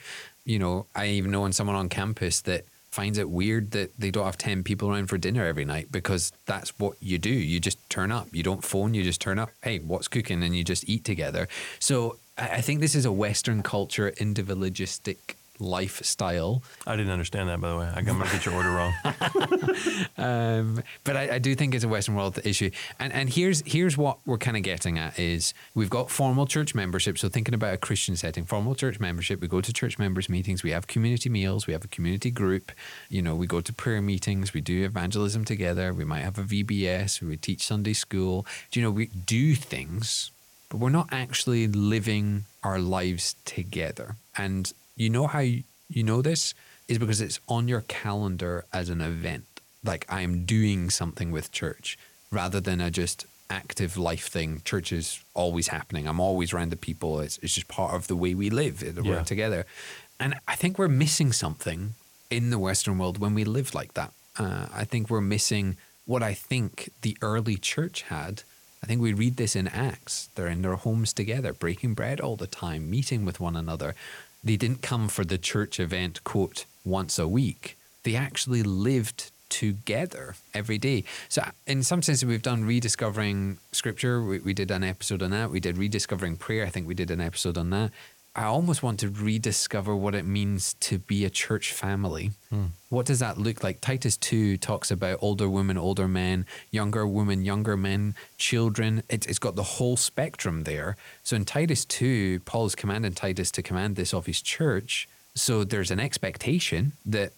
you know i even know someone on campus that Finds it weird that they don't have 10 people around for dinner every night because that's what you do. You just turn up. You don't phone, you just turn up. Hey, what's cooking? And you just eat together. So I think this is a Western culture, individualistic. Lifestyle. I didn't understand that, by the way. I got to get your order wrong. um, but I, I do think it's a Western world issue. And, and here's here's what we're kind of getting at is we've got formal church membership. So thinking about a Christian setting, formal church membership. We go to church members' meetings. We have community meals. We have a community group. You know, we go to prayer meetings. We do evangelism together. We might have a VBS. We teach Sunday school. Do You know, we do things, but we're not actually living our lives together. And you know how you know this, is because it's on your calendar as an event. Like I'm doing something with church rather than a just active life thing. Church is always happening. I'm always around the people. It's, it's just part of the way we live, we're yeah. together. And I think we're missing something in the Western world when we live like that. Uh, I think we're missing what I think the early church had. I think we read this in Acts. They're in their homes together, breaking bread all the time, meeting with one another. They didn't come for the church event, quote, once a week. They actually lived together every day. So, in some sense, we've done rediscovering scripture. We, we did an episode on that. We did rediscovering prayer. I think we did an episode on that. I almost want to rediscover what it means to be a church family. Hmm. What does that look like? Titus 2 talks about older women, older men, younger women, younger men, children. It, it's got the whole spectrum there. So in Titus 2, Paul is commanding Titus to command this of his church. So there's an expectation that